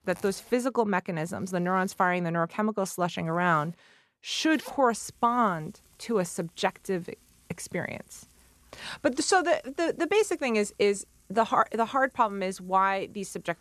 that those physical mechanisms the neurons firing the neurochemical slushing around should correspond to a subjective experience but the, so the, the the basic thing is is the hard, the hard problem is why these